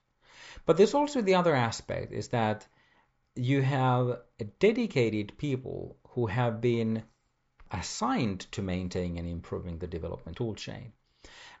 but there's also the other aspect is that you have dedicated people who have been assigned to maintaining and improving the development tool chain